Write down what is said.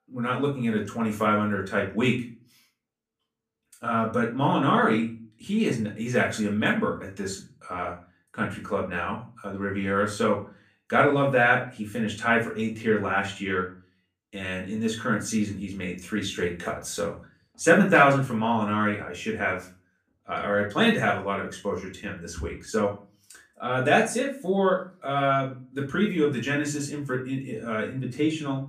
we're not looking at a 25 under type week. Uh, but Molinari, he is he's actually a member at this uh country club now, uh, the Riviera. So gotta love that. He finished high for eighth here last year. And in this current season, he's made three straight cuts. So 7,000 from Molinari. I should have uh, or I plan to have a lot of exposure to him this week. So uh, that's it for uh, the preview of the Genesis infra- in, uh, Invitational.